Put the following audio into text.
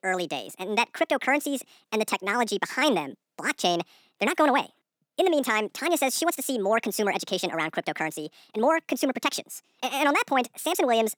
early days and that cryptocurrencies and the technology behind them, blockchain, they're not going away. In the meantime, Tanya says she wants to see more consumer education around cryptocurrency and more consumer protections. And, and on that point, Samson Williams